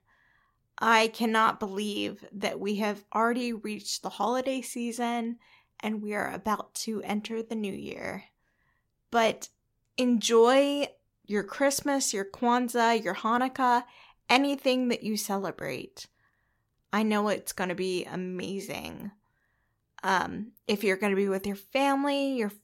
I cannot believe that we have already reached the holiday season and we are about to enter the new year. But enjoy your Christmas, your Kwanzaa, your Hanukkah, anything that you celebrate. I know it's going to be amazing. Um, if you're going to be with your family, your